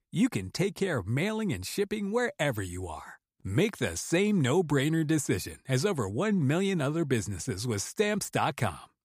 you can take care of mailing and shipping wherever you are. Make the same no-brainer decision as over 1 million other businesses with stamps.com.